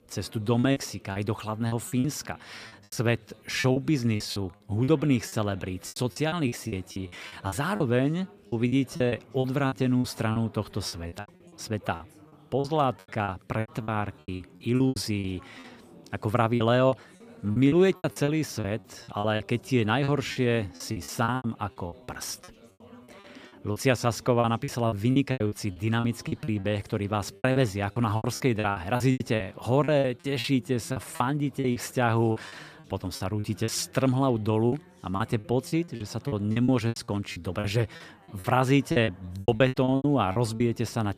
cestu do Mexika aj do chladného Fínska, svet showbiznisu, hudobných celebrít, sociálnych sietí a zároveň uvidíte odvrátenú stranu tohto sveta. Sveta pozlátka, pretvárky, ilúzií. Ako vraví Leo. Miluje ťa celý svet, ale keď ti je najhoršie, si sám ako prst. Lucia Sasková napísala vynikajúci dynamický príbeh, ktorý vás prevezie ako na horskej dráhe. Raz idete hore, tešíte sa, fandíte ich vzťahu, potom sa rútite strmhľav dolu a máte pocit, že sa to nemôže skončiť dobre, že vrazíte do betónu a rozbijete sa na